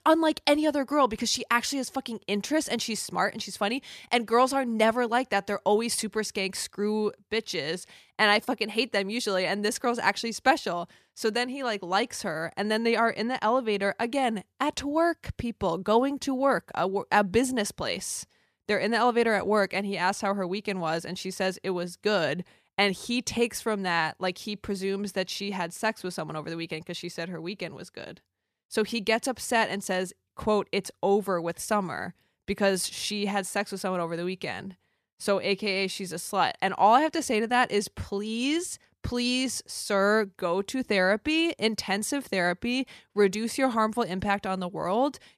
unlike any other girl because she actually has fucking interests and she's smart and she's funny. And girls are never like that. They're always super skank screw bitches and I fucking hate them usually and this girl's actually special. So then he like likes her and then they are in the elevator again at work people going to work a, a business place. They're in the elevator at work and he asks how her weekend was and she says it was good and he takes from that like he presumes that she had sex with someone over the weekend cuz she said her weekend was good. So he gets upset and says, "Quote, it's over with summer" because she had sex with someone over the weekend. So aka she's a slut and all I have to say to that is please Please, sir, go to therapy, intensive therapy, reduce your harmful impact on the world.